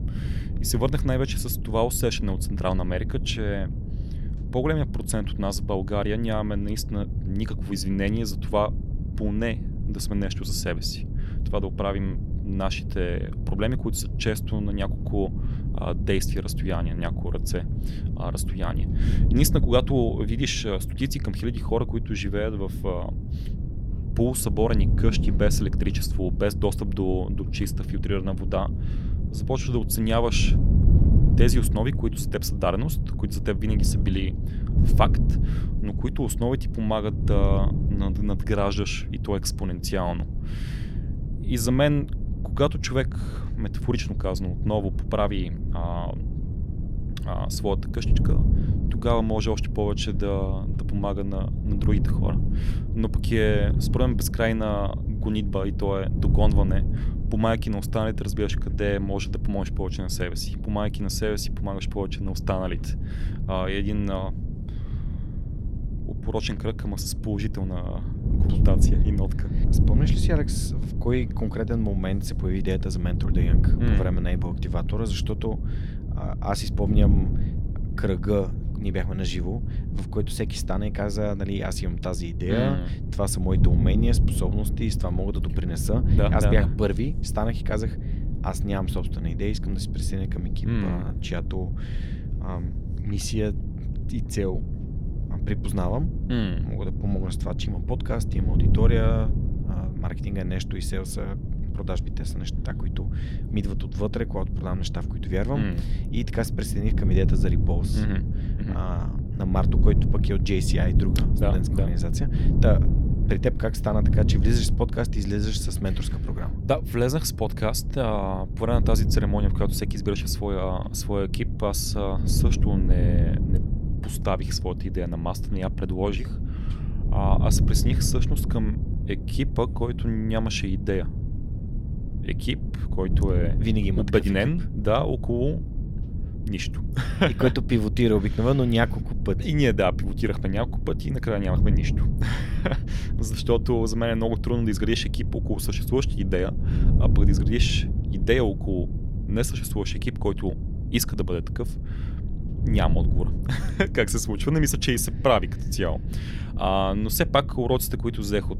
И се върнах най-вече с това усещане от Централна Америка, че по големия процент от нас в България нямаме наистина никакво извинение за това поне да сме нещо за себе си. Това да оправим нашите проблеми, които са често на няколко а, действия, разстояния, няколко ръце, разстояние. И наистина, когато видиш стотици към хиляди хора, които живеят в а, полусъборени къщи без електричество, без достъп до, до чиста филтрирана вода, започваш да оценяваш тези основи, които за теб са дареност, които за теб винаги са били факт, но които основи ти помагат да надграждаш и то експоненциално. И за мен, когато човек, метафорично казано, отново поправи а, а, своята къщичка, тогава може още повече да, да помага на, на другите хора. Но пък е, според мен, безкрайна гонитба и то е догонване. Помагайки на останалите, разбираш къде може да помогнеш повече на себе си. Помагайки на себе си, помагаш повече на останалите. А, един а, упорочен кръг, ама с положителна... Комутация и нотка. спомняш ли си, Алекс, в кой конкретен момент се появи идеята за Mentor Dung mm. по време на Iball Активатора? Защото а, аз изпомням кръга, ние бяхме живо в който всеки стана и каза: нали, Аз имам тази идея, mm. това са моите умения, способности, и с това мога да допринеса. Da, аз да, бях да. първи, станах и казах: аз нямам собствена идея. Искам да си присъединя към екипа, mm. чиято а, мисия и цел. Uh, припознавам. Mm. Мога да помогна с това, че има подкаст, имам аудитория. Uh, маркетинга е нещо и селса. Продажбите са неща, които мидват отвътре, когато продавам неща, в които вярвам. Mm. И така се присъединих към идеята за реполс mm-hmm. mm-hmm. uh, на Марто, който пък е от JCI, друга da, студентска да. организация. ДА, при теб как стана така, че влизаш с подкаст и излизаш с менторска програма? Да, влезах с подкаст. Uh, пора на тази церемония, в която всеки избираше своя, своя екип, аз uh, също не. не поставих своята идея на маста, не я предложих. А, аз се пресних всъщност към екипа, който нямаше идея. Екип, който е Винаги има обединен да, около нищо. И който пивотира обикновено няколко пъти. И ние да, пивотирахме няколко пъти и накрая нямахме нищо. Защото за мен е много трудно да изградиш екип около съществуваща идея, а пък да изградиш идея около несъществуващ екип, който иска да бъде такъв, няма отговор как се случва. Не мисля, че и се прави като цяло. А, но все пак уроците, които взех